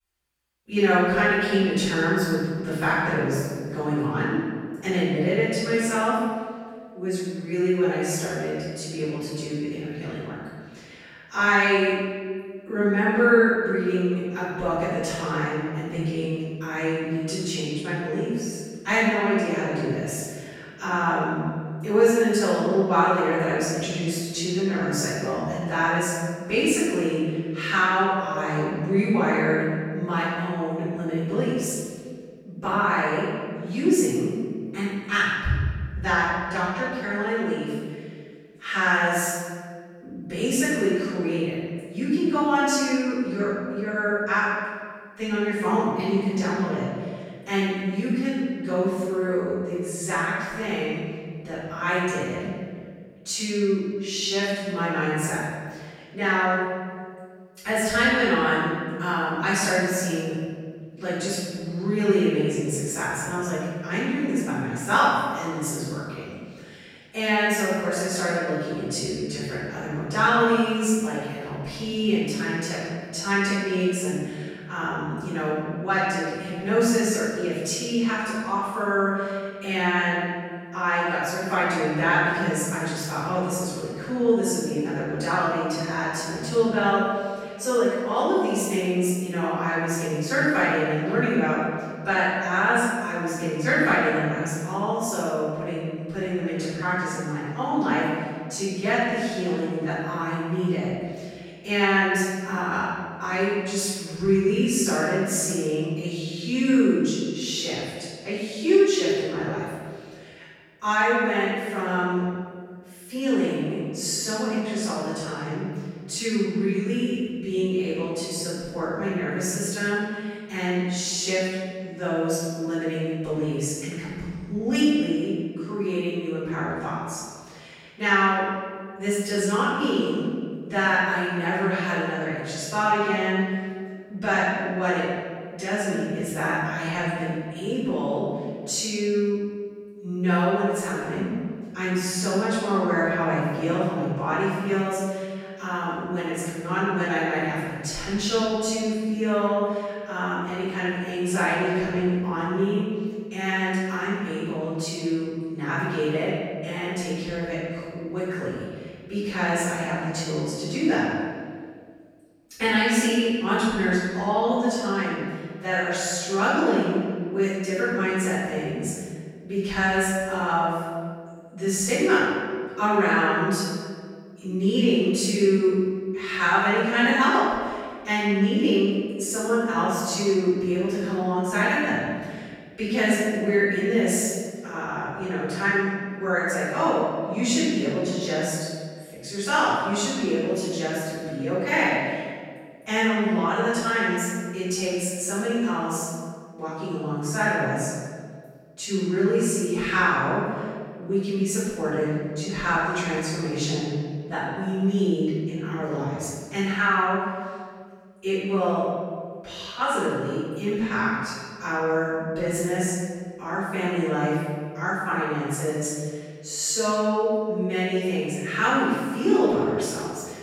you know kind of came to terms with the fact that it was going on and admitted it to myself was really when i started to be able to do the inner healing work i remember reading a book at the time and thinking i need to change my beliefs i had no idea how to do this um, it wasn't until a little while later that i was introduced to the neurocycle and that is basically how i rewired my own limiting beliefs by using an app that Dr. Caroline Leaf has basically created. You can go onto your your app thing on your phone, and you can download it, and you can go through the exact thing that I did to shift my mindset. Now, as time went on, um, I started seeing like just really amazing success and i was like i'm doing this by myself and this is working and so of course i started looking into different other modalities like nlp and time tip te- time techniques and um, you know what did hypnosis or eft have to offer and I got certified doing that because I just thought, oh, this is really cool. This would be another modality to add to my tool belt. So, like all of these things, you know, I was getting certified in and learning about. But as I was getting certified in them, I was also putting putting them into practice in my own life to get the healing that I needed. And uh, I just really started seeing a huge shift, a huge shift in my life. I went from feeling so anxious all the time to really being able to support my nervous system and shift those limiting beliefs and completely creating new empowered thoughts. Now, this does not mean that I never had another anxious thought again, but what it does mean is that I have been able to know when it's happening i'm so much more aware of how i feel how my body feels um, when it's coming on when i might have potential to feel um, any kind of anxiety coming on me and i'm able to navigate it and take care of it quickly because i have the tools to do that and i see entrepreneurs all the time that are struggling with different mindset things because of the stigma around needing to have any kind of help and needing someone else to be able to come alongside of them. Because we're in this, uh, you know, time where it's like, oh, you should be able to just fix yourself. You should be able to just be okay. And a lot of the times it takes somebody else walking alongside of us. To really see how we can be supported to have the transformation that we need in our lives and how it will positively impact our business, our family life, our finances, so many things, how we feel about ourselves.